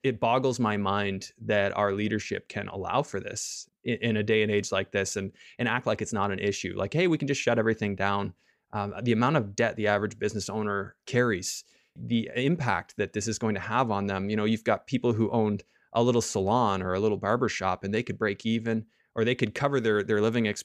it boggles my mind that our leadership can allow for this in, in a day and age like this and, and act like it's not an issue. like, hey, we can just shut everything down. Um, the amount of debt the average business owner carries, the impact that this is going to have on them, you know, you've got people who owned, a little salon or a little barbershop and they could break even or they could cover their their living